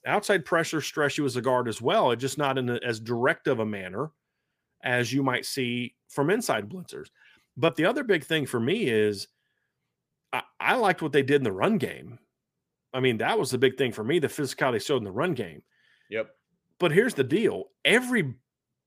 outside pressure, stress you as a guard as well. It's just not in a, as direct of a manner as you might see from inside blitzers. But the other big thing for me is I, I liked what they did in the run game. I mean, that was the big thing for me the physicality showed in the run game. Yep. But here's the deal every